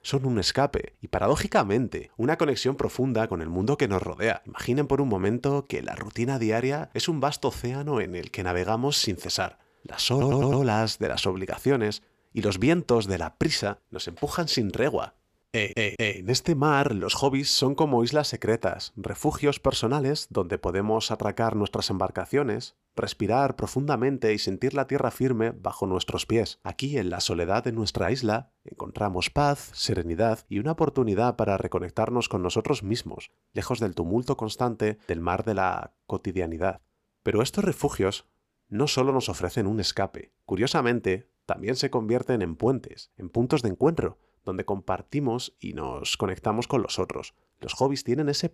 Son un escape y, paradójicamente, una conexión profunda con el mundo que nos rodea. Imaginen por un momento que la rutina diaria es un vasto océano en el que navegamos sin cesar. Las olas de las obligaciones y los vientos de la prisa nos empujan sin regua. En este mar, los hobbies son como islas secretas, refugios personales donde podemos atracar nuestras embarcaciones, respirar profundamente y sentir la tierra firme bajo nuestros pies. Aquí, en la soledad de nuestra isla, encontramos paz, serenidad y una oportunidad para reconectarnos con nosotros mismos, lejos del tumulto constante del mar de la cotidianidad. Pero estos refugios no solo nos ofrecen un escape, curiosamente, también se convierten en puentes, en puntos de encuentro donde compartimos y nos conectamos con los otros. Los hobbies tienen ese